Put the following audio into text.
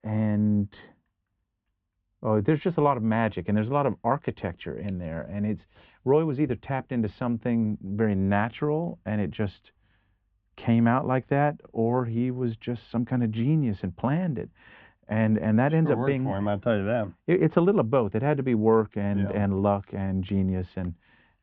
and Oh, there's just a lot of magic, and there's a lot of architecture in there. And it's Roy was either tapped into something very natural, and it just came out like that, or he was just some kind of genius and planned it. And and that sure ends up being. work for him, I tell you that. It, it's a little of both. It had to be work and, yeah. and luck and genius and